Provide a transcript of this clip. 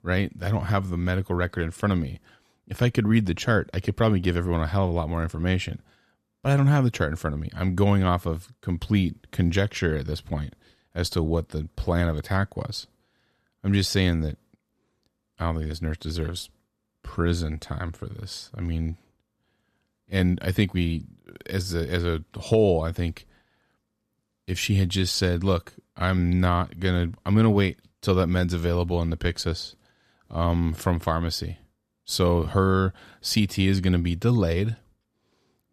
right? I don't have the medical record in front of me. If I could read the chart, I could probably give everyone a hell of a lot more information but i don't have the chart in front of me i'm going off of complete conjecture at this point as to what the plan of attack was i'm just saying that i don't think this nurse deserves prison time for this i mean and i think we as a as a whole i think if she had just said look i'm not gonna i'm gonna wait till that med's available in the pixus um, from pharmacy so her ct is gonna be delayed